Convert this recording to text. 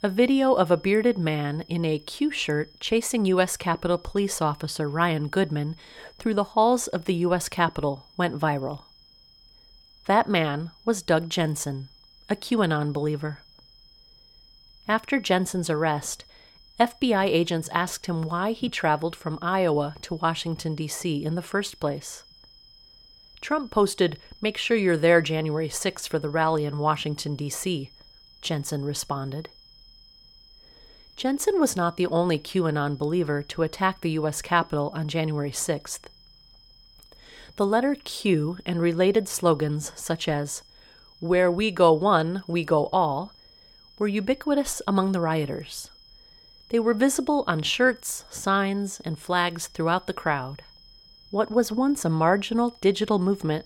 a video of a bearded man in a Q shirt chasing U.S. Capitol Police Officer Ryan Goodman through the halls of the U.S. Capitol went viral. That man was Doug Jensen, a QAnon believer. After Jensen's arrest, FBI agents asked him why he traveled from Iowa to Washington, D.C. in the first place. Trump posted, Make sure you're there January 6th for the rally in Washington, D.C., Jensen responded. Jensen was not the only QAnon believer to attack the U.S. Capitol on January 6th. The letter Q and related slogans, such as, Where we go one, we go all, were ubiquitous among the rioters. They were visible on shirts, signs, and flags throughout the crowd. What was once a marginal digital movement